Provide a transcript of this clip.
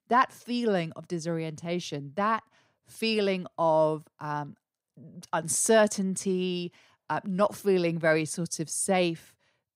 that feeling of disorientation, that feeling of um. Uncertainty, uh, not feeling very sort of safe.